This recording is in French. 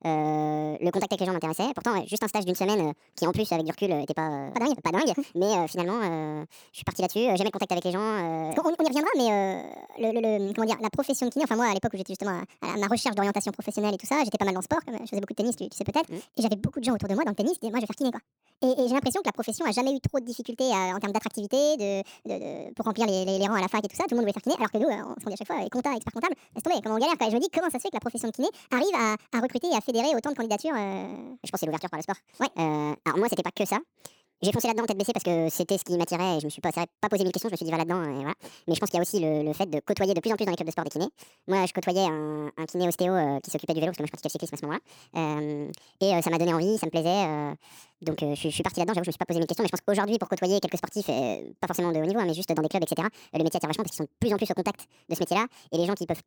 le contact avec les gens m'intéressait pourtant ouais, juste un stage d'une semaine euh, qui en plus avec du recul était pas euh, pas dingue pas dingue mais euh, finalement euh, je suis parti là-dessus j'aimais le contact avec les gens euh... Parce qu'on, on y reviendra mais euh, le, le, le comment dire la profession de kiné enfin moi à l'époque où j'étais justement à, à la, ma recherche d'orientation professionnelle et tout ça j'étais pas mal dans le sport comme je faisais beaucoup de tennis tu, tu sais peut-être mmh. et j'avais beaucoup de gens autour de moi dans le tennis qui disaient moi je vais faire kiné quoi et, et j'ai l'impression que la profession a jamais eu trop de difficultés à, en termes d'attractivité, de, de, de pour remplir les, les les rangs à la fac et tout ça. Tout le monde voulait faire kiné, alors que nous, on, ce qu'on dit à chaque fois, compta, expert comptable, laisse tomber. Comment on galère, quoi Et je me dis, comment ça se fait que la profession de kiné arrive à à recruter et à fédérer autant de candidatures euh... Je pense que c'est l'ouverture par le sport. Ouais. Euh, alors moi, c'était pas que ça. J'ai foncé là-dedans en tête baissée parce que c'était ce qui m'attirait et je me suis pas serré, pas posé mille questions, je me suis dit va là-dedans et voilà. Mais je pense qu'il y a aussi le, le fait de côtoyer de plus en plus dans les clubs de sport des kinés. Moi, je côtoyais un, un kiné ostéo euh, qui s'occupait du vélo parce que moi, je pratiquais le cyclisme à ce moment-là euh, et euh, ça m'a donné envie, ça me plaisait. Euh donc euh, je, suis, je suis parti là-dedans, j'avoue, je me suis pas posé mille questions, mais je pense qu'aujourd'hui, pour côtoyer quelques sportifs, euh, pas forcément de haut niveau, hein, mais juste dans des clubs, etc., euh, le métier attire vachement parce qu'ils sont de plus en plus au contact de ce métier-là. Et les gens qui peuvent